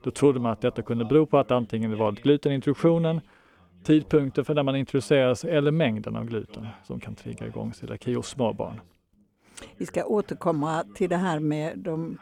Då trodde man att detta kunde bero på att antingen det var glutenintroduktionen, tidpunkten för när man introduceras eller mängden av gluten som kan trigga igång celiaki hos små barn. Vi ska återkomma till det här med de